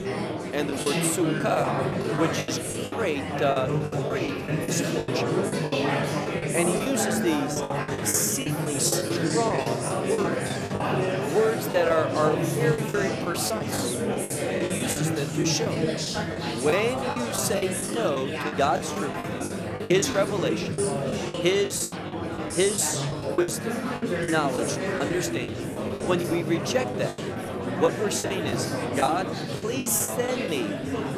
and the word suka which is great uh, great misfortune. And he uses these exceedingly strong words, words that are are very, very precise he uses them to show when you say no to god's truth his revelation his, his wisdom knowledge understanding when we reject that what we're saying is god please send me